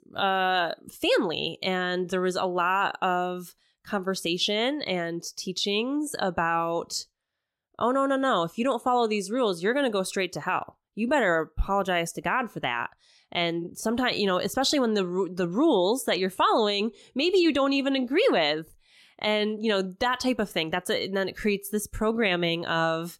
uh, family and there was a lot of conversation and teachings about oh no no no if you don't follow these rules you're going to go straight to hell you better apologize to god for that and sometimes, you know, especially when the, the rules that you're following, maybe you don't even agree with. And, you know, that type of thing. That's it. And then it creates this programming of